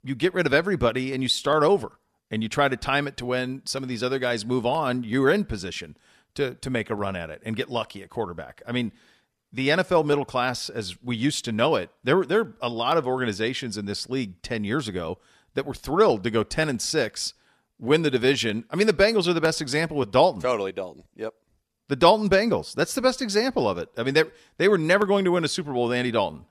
you get rid of everybody and you start over and you try to time it to when some of these other guys move on, you're in position to to make a run at it and get lucky at quarterback. I mean, the NFL middle class, as we used to know it, there were, there are were a lot of organizations in this league ten years ago that were thrilled to go ten and six, win the division. I mean, the Bengals are the best example with Dalton. Totally, Dalton. Yep, the Dalton Bengals. That's the best example of it. I mean, they they were never going to win a Super Bowl with Andy Dalton